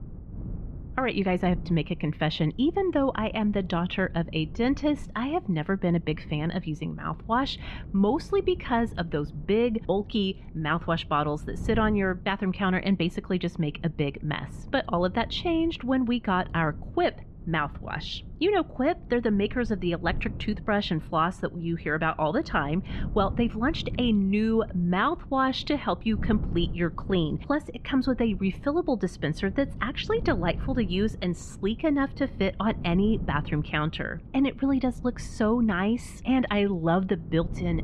Alright, you guys, I have to make a confession. Even though I am the daughter of a dentist, I have never been a big fan of using mouthwash, mostly because of those big, bulky mouthwash bottles that sit on your bathroom counter and basically just make a big mess. But all of that changed when we got our Quip mouthwash. You know, Quip, they're the makers of the electric toothbrush and floss that you hear about all the time. Well, they've launched a new mouthwash to help you complete your clean. Plus, it comes with a refillable dispenser that's actually delightful to use and sleek enough to fit on any bathroom counter. And it really does look so nice. And I love the built in